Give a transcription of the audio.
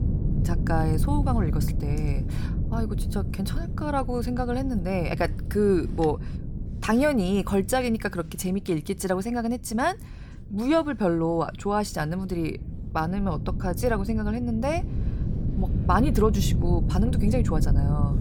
작가의 소호강을 읽었을 때, 아, 이거 진짜 괜찮을까라고 생각을 했는데, 그러 그러니까 그, 뭐, 당연히 걸작이니까 그렇게 재밌게 읽겠지라고 생각은 했지만, 무협을 별로 좋아하시지 않는 분들이 많으면 어떡하지라고 생각을 했는데, 뭐, 많이 들어주시고, 반응도 굉장히 좋아하잖아요.